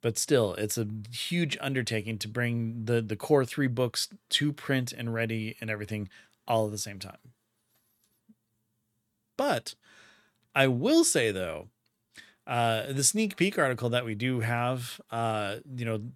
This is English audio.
But still, it's a huge undertaking to bring the the core three books to print and ready and everything all at the same time. But I will say though, uh, the sneak peek article that we do have, uh, you know,